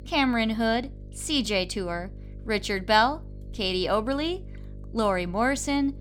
Cameron Hood, CJ Tour, Richard Bell, Katie Oberly, Lori Morrison,